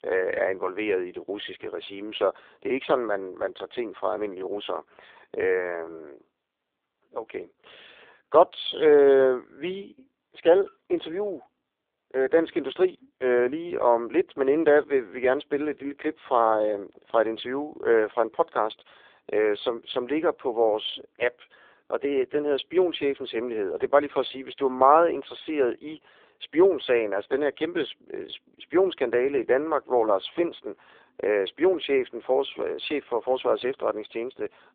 er involveret i det russiske regime. Så det er ikke sådan, man, man tager ting fra almindelige russere. Øh, okay. Godt. Øh, vi skal interview øh, dansk industri øh, lige om lidt, men inden da vil vi gerne spille et lille klip fra, øh, fra et interview øh, fra en podcast, øh, som, som ligger på vores app. Og det, den hedder Spionchefens Hemmelighed. Og det er bare lige for at sige, hvis du er meget interesseret i spionsagen, altså den her kæmpe sp- spionskandale i Danmark, hvor Lars Finsen, øh, spionchefen, forsv- chef for Forsvarets Efterretningstjeneste